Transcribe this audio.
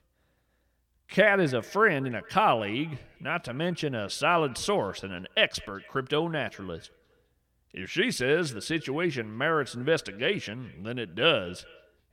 Kat is a friend and a colleague, not to mention a solid source and an expert crypto naturalist. If she says the situation merits investigation, then it does.